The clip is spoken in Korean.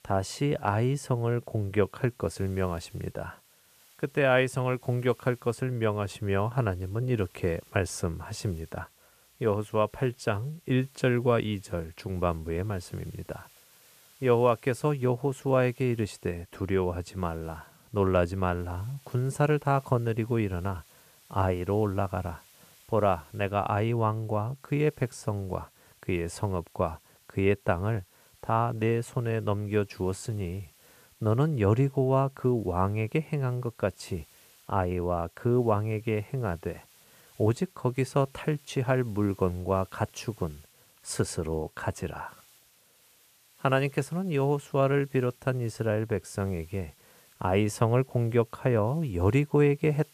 다시 아이성을 공격할 것을 명하십니다. 그때 아이성을 공격할 것을 명하시며 하나님은 이렇게 말씀하십니다. 여호수와 8장 1절과 2절 중반부의 말씀입니다. 여호와께서 여호수아에게 이르시되 두려워하지 말라. 놀라지 말라. 군사를 다 거느리고 일어나. 아이로 올라가라. 보라. 내가 아이 왕과 그의 백성과 그의 성읍과 그의 땅을 다내 손에 넘겨 주었으니 너는 여리고와 그 왕에게 행한 것같이 아이와 그 왕에게 행하되 오직 거기서 탈취할 물건과 가축은 스스로 가지라. 하나님께서는 여호수아를 비롯한 이스라엘 백성에게 아이성을 공격하여 여리고에게